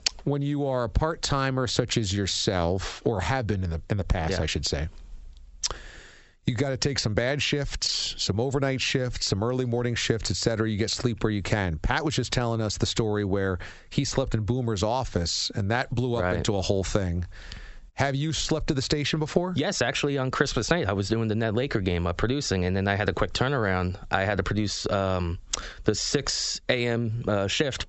when you are a part-timer such as yourself or have been in the in the past, yeah. I should say, you've got to take some bad shifts, some overnight shifts, some early morning shifts, et cetera. You get sleep where you can. Pat was just telling us the story where he slept in Boomer's office, and that blew up right. into a whole thing. Have you slept at the station before? Yes, actually, on Christmas night I was doing the Ned Laker game, uh, producing, and then I had a quick turnaround. I had to produce um, the six a.m. Uh, shift